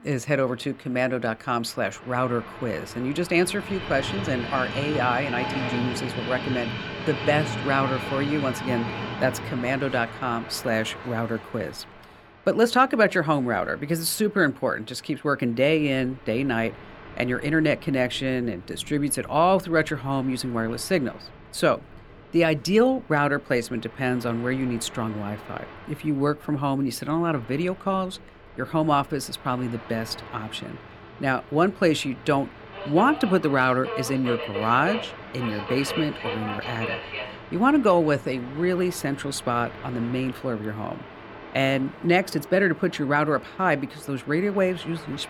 is head over to commando.com slash router quiz and you just answer a few questions and our ai and it geniuses will recommend the best router for you once again that's commando.com slash router quiz but let's talk about your home router because it's super important just keeps working day in day night and your internet connection and distributes it all throughout your home using wireless signals so the ideal router placement depends on where you need strong Wi-Fi. If you work from home and you sit on a lot of video calls, your home office is probably the best option. Now, one place you don't want to put the router is in your garage, in your basement, or in your attic. You want to go with a really central spot on the main floor of your home. And next, it's better to put your router up high because those radio waves usually